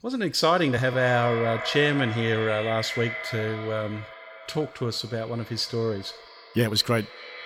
wasn't it exciting to have our uh, chairman here uh, last week to um, talk to us about one of his stories? Yeah, it was great.